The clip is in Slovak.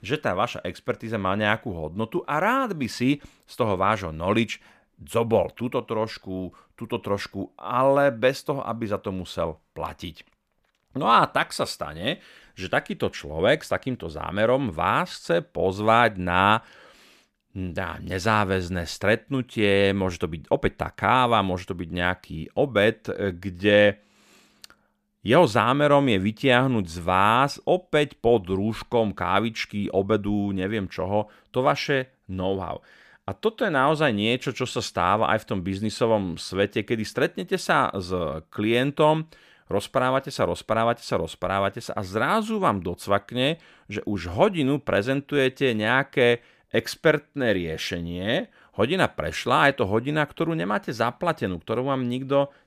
že tá vaša expertíza má nejakú hodnotu a rád by si z toho vášho knowledge zobol túto trošku, túto trošku, ale bez toho, aby za to musel platiť. No a tak sa stane, že takýto človek s takýmto zámerom vás chce pozvať na, na nezáväzné stretnutie, môže to byť opäť tá káva, môže to byť nejaký obed, kde jeho zámerom je vytiahnuť z vás opäť pod rúškom kávičky, obedu, neviem čoho, to vaše know-how. A toto je naozaj niečo, čo sa stáva aj v tom biznisovom svete, kedy stretnete sa s klientom rozprávate sa, rozprávate sa, rozprávate sa a zrazu vám docvakne, že už hodinu prezentujete nejaké expertné riešenie, hodina prešla a je to hodina, ktorú nemáte zaplatenú, ktorú vám nikto